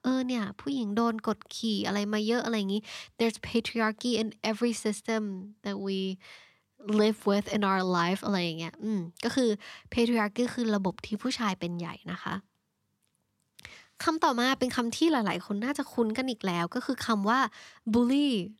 เออเนี่ยผู้หญิงโดนกดขี่อะไรมาเยอะอะไรอย่างนี้ there's patriarchy in every system that we live with in our life อะไรอย่างเงี้ยอืมก็คือ patriarchy คือระบบที่ผู้ชายเป็นใหญ่นะคะคำต่อมาเป็นคำที่หลายๆคนน่าจะคุ้นกันอีกแล้วก็คือคำว่า b u l l ี